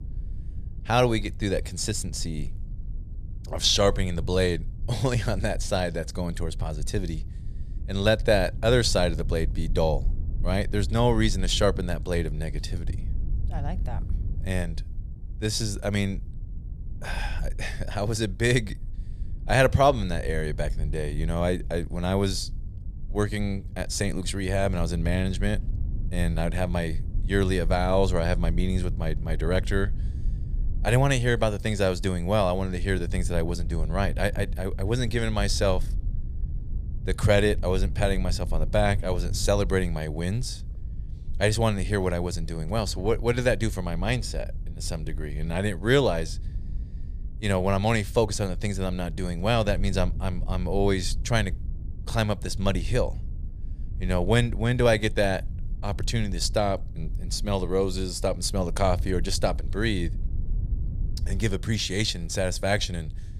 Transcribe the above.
How do we get through that consistency of sharpening the blade only on that side that's going towards positivity? And let that other side of the blade be dull, right? There's no reason to sharpen that blade of negativity. I like that. And this is—I mean, I, I was a big—I had a problem in that area back in the day. You know, I—I I, when I was working at St. Luke's Rehab and I was in management, and I'd have my yearly avowals or I have my meetings with my my director. I didn't want to hear about the things I was doing well. I wanted to hear the things that I wasn't doing right. I—I—I I, I wasn't giving myself the credit, I wasn't patting myself on the back, I wasn't celebrating my wins. I just wanted to hear what I wasn't doing well. So what, what did that do for my mindset in some degree? And I didn't realize, you know, when I'm only focused on the things that I'm not doing well, that means I'm I'm, I'm always trying to climb up this muddy hill. You know, when when do I get that opportunity to stop and, and smell the roses, stop and smell the coffee or just stop and breathe and give appreciation and satisfaction and